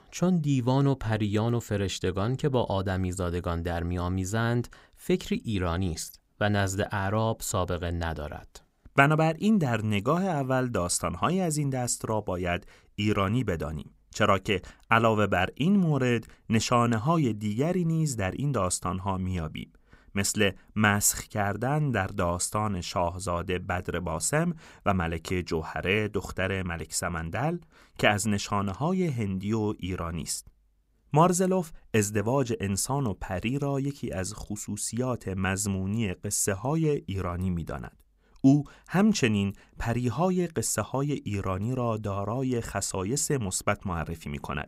چون دیوان و پریان و فرشتگان که با آدمی زادگان در میآمیزند فکر ایرانی است و نزد اعراب سابقه ندارد بنابراین در نگاه اول داستانهایی از این دست را باید ایرانی بدانیم چرا که علاوه بر این مورد نشانه های دیگری نیز در این داستانها مییابیم مثل مسخ کردن در داستان شاهزاده بدر باسم و ملکه جوهره دختر ملک سمندل که از نشانه های هندی و ایرانی است. مارزلوف ازدواج انسان و پری را یکی از خصوصیات مضمونی قصه های ایرانی می داند. او همچنین پریهای قصه های ایرانی را دارای خصایص مثبت معرفی می